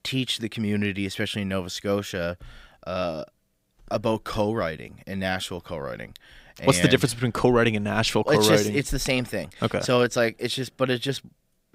teach the community, especially in Nova Scotia, uh, about co-writing and Nashville co-writing. What's and the difference between co-writing and Nashville well, it's co-writing? Just, it's the same thing. Okay. So it's like, it's just, but it's just,